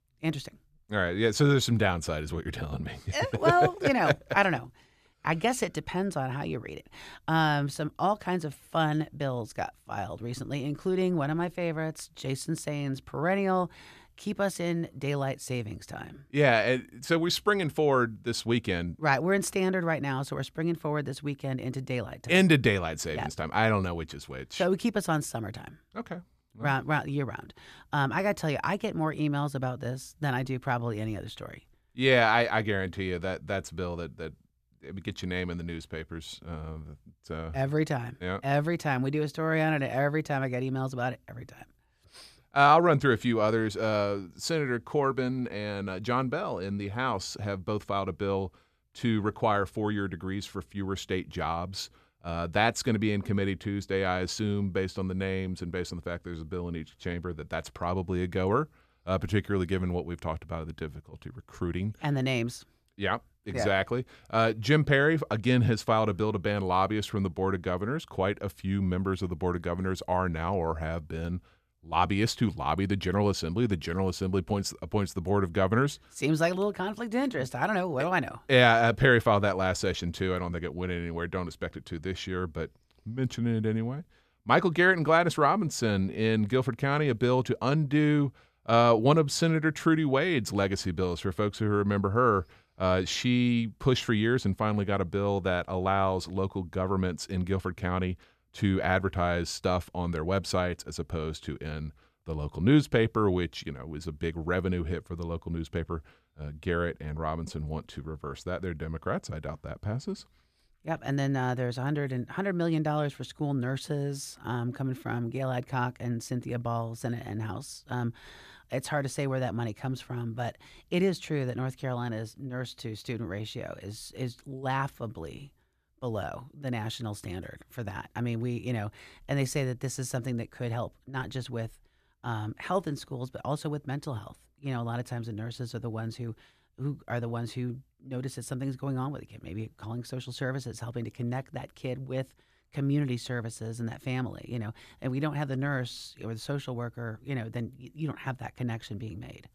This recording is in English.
Interesting. All right. Yeah, so there's some downside is what you're telling me. well, you know, I don't know. I guess it depends on how you read it. Um some all kinds of fun bills got filed recently, including one of my favorites, Jason Sane's perennial Keep us in daylight savings time. Yeah, and so we're springing forward this weekend. Right, we're in standard right now, so we're springing forward this weekend into daylight. Time. Into daylight savings yeah. time. I don't know which is which. So we keep us on summertime. Okay, well, round, round year round. Um, I got to tell you, I get more emails about this than I do probably any other story. Yeah, I, I guarantee you that that's a Bill that that gets your name in the newspapers. Uh, it's a, every time. Yeah. Every time we do a story on it, every time I get emails about it. Every time. I'll run through a few others. Uh, Senator Corbin and uh, John Bell in the House have both filed a bill to require four year degrees for fewer state jobs. Uh, that's going to be in committee Tuesday, I assume, based on the names and based on the fact there's a bill in each chamber, that that's probably a goer, uh, particularly given what we've talked about the difficulty recruiting. And the names. Yeah, exactly. Yeah. Uh, Jim Perry, again, has filed a bill to ban lobbyists from the Board of Governors. Quite a few members of the Board of Governors are now or have been lobbyists who lobby the General Assembly. The General Assembly appoints, appoints the Board of Governors. Seems like a little conflict of interest. I don't know. What do I know? Yeah, Perry filed that last session, too. I don't think it went anywhere. Don't expect it to this year, but mentioning it anyway. Michael Garrett and Gladys Robinson in Guilford County, a bill to undo uh, one of Senator Trudy Wade's legacy bills. For folks who remember her, uh, she pushed for years and finally got a bill that allows local governments in Guilford County to advertise stuff on their websites as opposed to in the local newspaper, which you know is a big revenue hit for the local newspaper. Uh, Garrett and Robinson want to reverse that. They're Democrats. I doubt that passes. Yep. And then uh, there's 100, and $100 million dollars for school nurses um, coming from Gail Adcock and Cynthia Ball, Senate in- and House. Um, it's hard to say where that money comes from, but it is true that North Carolina's nurse to student ratio is is laughably. Below the national standard for that. I mean, we, you know, and they say that this is something that could help not just with um, health in schools, but also with mental health. You know, a lot of times the nurses are the ones who, who are the ones who notice that something's going on with a kid. Maybe calling social services, helping to connect that kid with community services and that family. You know, and we don't have the nurse or the social worker. You know, then you don't have that connection being made.